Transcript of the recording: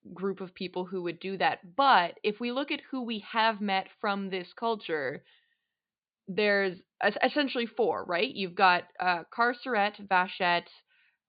group of people who would do that. But if we look at who we have met from this culture, there's essentially four, right? You've got uh, Carceret, Vachette,